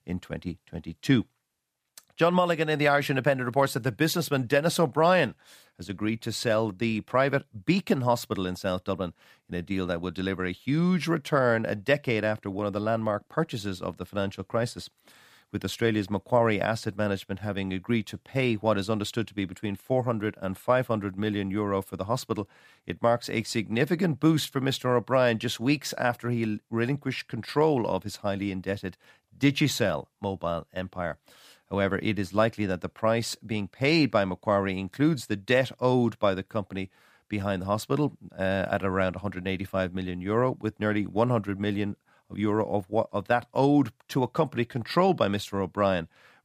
in 2022. John Mulligan in the Irish Independent reports that the businessman Dennis O'Brien has agreed to sell the private Beacon Hospital in South Dublin in a deal that would deliver a huge return a decade after one of the landmark purchases of the financial crisis. With Australia's Macquarie Asset Management having agreed to pay what is understood to be between 400 and 500 million euro for the hospital, it marks a significant boost for Mr. O'Brien just weeks after he relinquished control of his highly indebted Digicel mobile empire. However, it is likely that the price being paid by Macquarie includes the debt owed by the company behind the hospital uh, at around 185 million euro, with nearly 100 million. Of euro of what, of that owed to a company controlled by Mr. O'Brien,